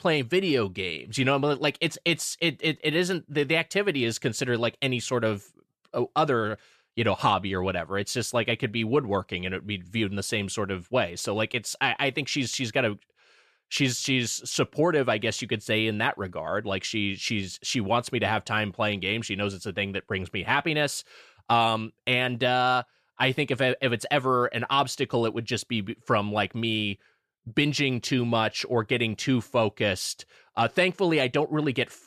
playing video games. You know, I mean? like it's it's it it, it isn't the, the activity is considered like any sort of uh, other you know, hobby or whatever. It's just like I could be woodworking, and it would be viewed in the same sort of way. So, like, it's I, I think she's she's got a she's she's supportive, I guess you could say in that regard. Like, she she's she wants me to have time playing games. She knows it's a thing that brings me happiness. Um, and uh, I think if if it's ever an obstacle, it would just be from like me binging too much or getting too focused. Uh, thankfully, I don't really get